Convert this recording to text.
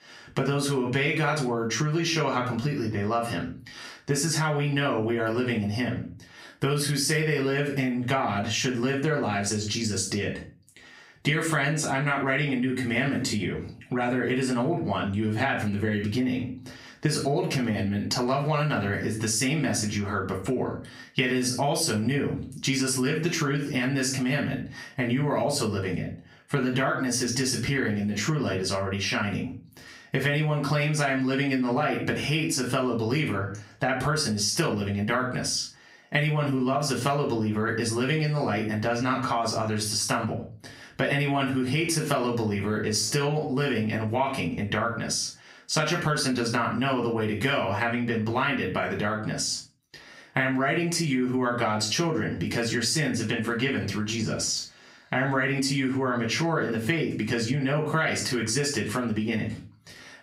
But those who obey God's word truly show how completely they love him. This is how we know we are living in him. Those who say they live in God should live their lives as Jesus did. Dear friends, I'm not writing a new commandment to you, rather, it is an old one you have had from the very beginning. This old commandment to love one another is the same message you heard before, yet is also new. Jesus lived the truth and this commandment, and you are also living it, for the darkness is disappearing and the true light is already shining. If anyone claims I am living in the light but hates a fellow believer, that person is still living in darkness. Anyone who loves a fellow believer is living in the light and does not cause others to stumble. But anyone who hates a fellow believer is still living and walking in darkness. Such a person does not know the way to go having been blinded by the darkness. I am writing to you who are God's children because your sins have been forgiven through Jesus. I am writing to you who are mature in the faith because you know Christ who existed from the beginning.